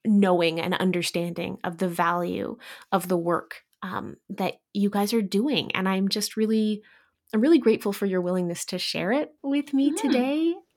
knowing and understanding of the value of the work. Um, that you guys are doing. And I'm just really, I'm really grateful for your willingness to share it with me yeah. today